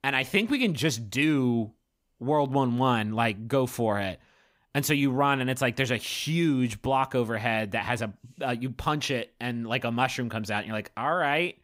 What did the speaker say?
And I think we can just do World 1 1, like go for it. And so you run, and it's like there's a huge block overhead that has a, uh, you punch it, and like a mushroom comes out. And you're like, all right.